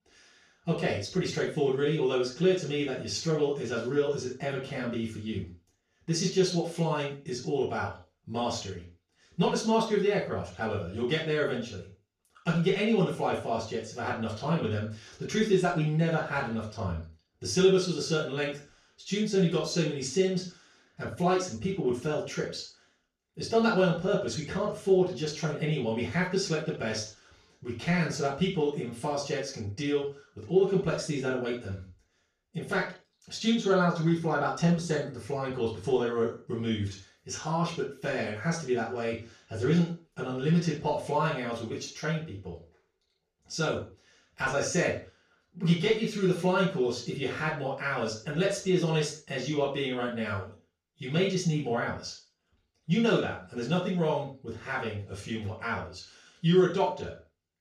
Okay, it's pretty straightforward, really, although it's clear to me that your struggle is as real as it ever can be for you. This is just what flying is all about: mastery. Not just mastery of the aircraft, however, you'll get there eventually. I could get anyone to fly fast jets if I had enough time with them. The truth is that we never had enough time. The syllabus was a certain length. students only got so many sims, and flights and people would fail trips. It's done that way on purpose. We can't afford to just train anyone. We have to select the best we can so that people in fast jets can deal with all the complexities that await them. In fact, students were allowed to refly about 10% of the flying course before they were removed. It's harsh, but fair. It has to be that way, as there isn't an unlimited pot of flying hours with which to train people. So, as I said, we could get you through the flying course if you had more hours. And let's be as honest as you are being right now, you may just need more hours. You know that, and there's nothing wrong with having a few more hours. You're a doctor.